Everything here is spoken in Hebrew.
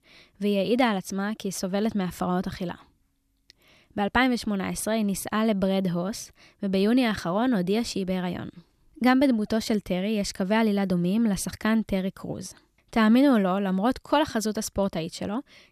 והיא העידה על עצמה כי היא סובלת מהפרעות אכילה. ב-2018 היא נישאה לברד הוס, וביוני האחרון הודיעה שהיא בהיריון. גם בדמותו של טרי יש קווי עלילה דומים לשחקן טרי קרוז. תאמינו או לא, למרות כל החזות הספורטאית שלו,